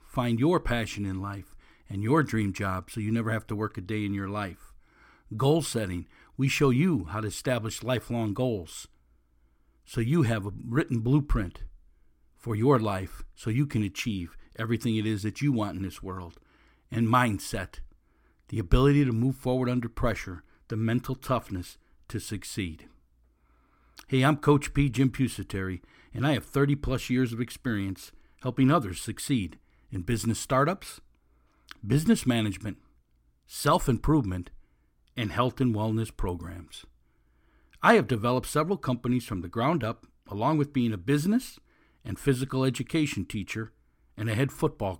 find your passion in life and your dream job so you never have to work a day in your life. Goal setting. We show you how to establish lifelong goals so you have a written blueprint for your life so you can achieve everything it is that you want in this world. And mindset. The ability to move forward under pressure, the mental toughness to succeed. Hey, I'm Coach P. Jim Pusateri, and I have 30 plus years of experience helping others succeed in business startups, business management, self improvement, and health and wellness programs. I have developed several companies from the ground up, along with being a business and physical education teacher and a head football